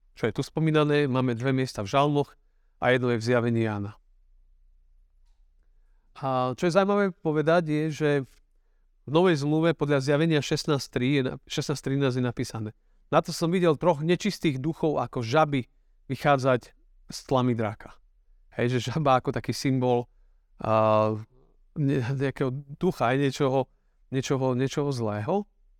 čo je tu spomínané, máme dve miesta v žalmoch a jedno je v zjavení Jána. A čo je zaujímavé povedať, je, že v Novej zmluve podľa zjavenia 16.13 16, je napísané. Na to som videl troch nečistých duchov ako žaby vychádzať z tlamy dráka. Hej, že žaba ako taký symbol uh, nejakého ducha aj niečoho, niečoho, niečoho, zlého.